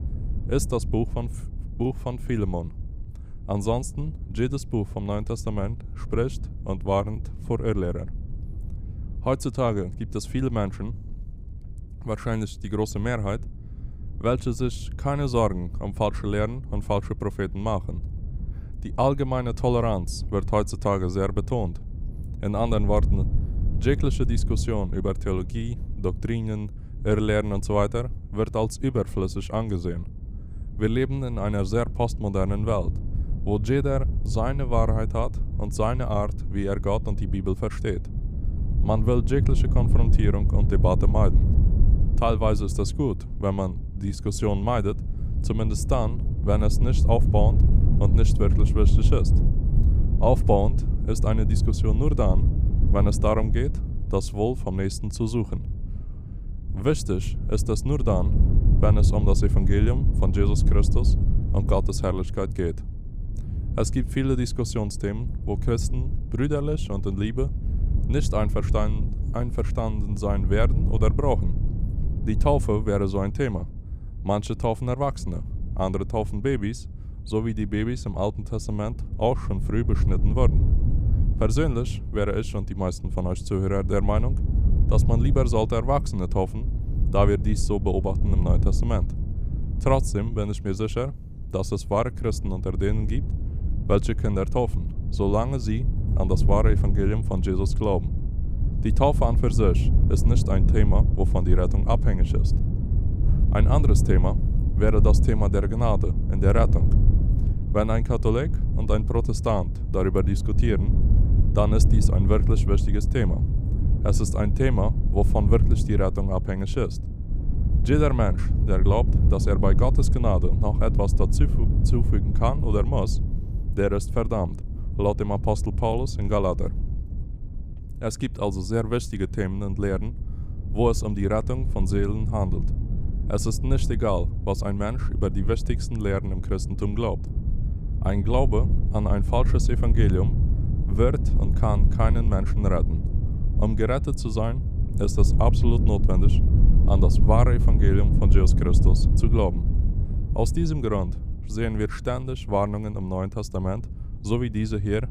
ist das Buch von, Ph- Buch von Philemon. Ansonsten, jedes Buch vom Neuen Testament spricht und warnt vor Irrlehrern. Heutzutage gibt es viele Menschen, wahrscheinlich die große Mehrheit, welche sich keine Sorgen um falsche Lehren und falsche Propheten machen. Die allgemeine Toleranz wird heutzutage sehr betont. In anderen Worten, jegliche Diskussion über Theologie, Doktrinen, Irrlehren usw. So wird als überflüssig angesehen. Wir leben in einer sehr postmodernen Welt. Wo jeder seine Wahrheit hat und seine Art, wie er Gott und die Bibel versteht. Man will jegliche Konfrontierung und Debatte meiden. Teilweise ist es gut, wenn man Diskussionen meidet, zumindest dann, wenn es nicht aufbauend und nicht wirklich wichtig ist. Aufbauend ist eine Diskussion nur dann, wenn es darum geht, das Wohl vom Nächsten zu suchen. Wichtig ist es nur dann, wenn es um das Evangelium von Jesus Christus und Gottes Herrlichkeit geht. Es gibt viele Diskussionsthemen, wo Christen brüderlich und in Liebe nicht einverstein- einverstanden sein werden oder brauchen. Die Taufe wäre so ein Thema. Manche taufen Erwachsene, andere taufen Babys, so wie die Babys im Alten Testament auch schon früh beschnitten wurden. Persönlich wäre ich und die meisten von euch Zuhörer der Meinung, dass man lieber sollte Erwachsene taufen, da wir dies so beobachten im Neuen Testament. Trotzdem bin ich mir sicher, dass es wahre Christen unter denen gibt. Welche Kinder taufen, solange sie an das wahre Evangelium von Jesus glauben. Die Taufe an für sich ist nicht ein Thema, wovon die Rettung abhängig ist. Ein anderes Thema wäre das Thema der Gnade in der Rettung. Wenn ein Katholik und ein Protestant darüber diskutieren, dann ist dies ein wirklich wichtiges Thema. Es ist ein Thema, wovon wirklich die Rettung abhängig ist. Jeder Mensch, der glaubt, dass er bei Gottes Gnade noch etwas dazufügen dazu- kann oder muss, der ist verdammt, laut dem Apostel Paulus in Galater. Es gibt also sehr wichtige Themen und Lehren, wo es um die Rettung von Seelen handelt. Es ist nicht egal, was ein Mensch über die wichtigsten Lehren im Christentum glaubt. Ein Glaube an ein falsches Evangelium wird und kann keinen Menschen retten. Um gerettet zu sein, ist es absolut notwendig, an das wahre Evangelium von Jesus Christus zu glauben. Aus diesem Grund Sehen wir ständig Warnungen im Neuen Testament, so wie diese hier